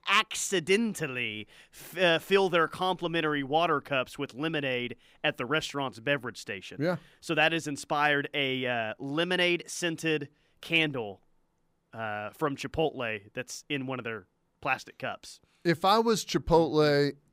accidentally f- uh, fill their complimentary water cups with lemonade at the restaurant's beverage station. Yeah. So that has inspired a uh, lemonade scented candle uh, from Chipotle that's in one of their plastic cups. If I was Chipotle,